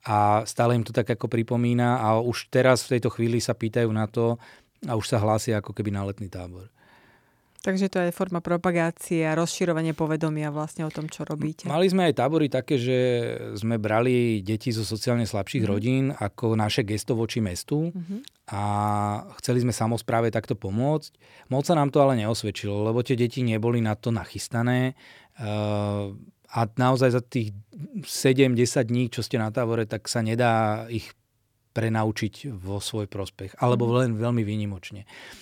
a stále im to tak ako pripomína a už teraz v tejto chvíli sa pýtajú na to a už sa hlásia ako keby na letný tábor. Takže to je forma propagácie a rozširovania povedomia vlastne o tom, čo robíte. Mali sme aj tábory také, že sme brali deti zo sociálne slabších mm. rodín ako naše gesto voči mestu mm-hmm. a chceli sme samozpráve takto pomôcť. Moc sa nám to ale neosvedčilo, lebo tie deti neboli na to nachystané a naozaj za tých 7-10 dní, čo ste na tábore, tak sa nedá ich prenaučiť vo svoj prospech, alebo len veľmi vynimočne.